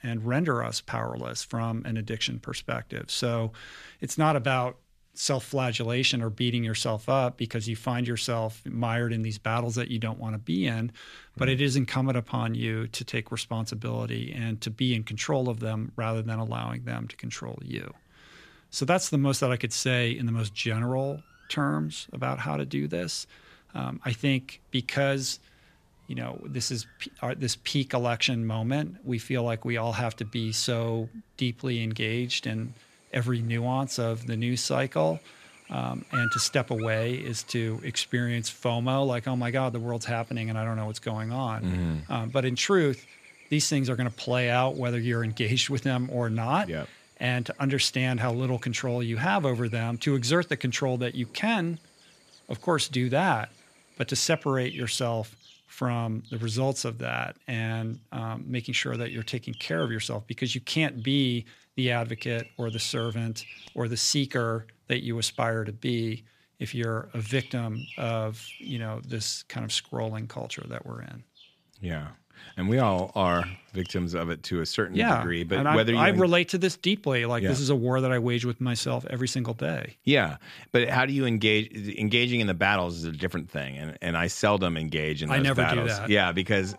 and render us powerless from an addiction perspective. So it's not about self flagellation or beating yourself up because you find yourself mired in these battles that you don't want to be in, but it is incumbent upon you to take responsibility and to be in control of them rather than allowing them to control you. So that's the most that I could say in the most general terms about how to do this. Um, I think because. You know, this is p- our, this peak election moment. We feel like we all have to be so deeply engaged in every nuance of the news cycle. Um, and to step away is to experience FOMO, like, oh my God, the world's happening and I don't know what's going on. Mm-hmm. Um, but in truth, these things are going to play out whether you're engaged with them or not. Yep. And to understand how little control you have over them, to exert the control that you can, of course, do that. But to separate yourself from the results of that and um, making sure that you're taking care of yourself because you can't be the advocate or the servant or the seeker that you aspire to be if you're a victim of you know this kind of scrolling culture that we're in yeah and we all are victims of it to a certain yeah. degree but and whether you in- i relate to this deeply like yeah. this is a war that i wage with myself every single day yeah but how do you engage engaging in the battles is a different thing and, and i seldom engage in those i never battles. do that. yeah because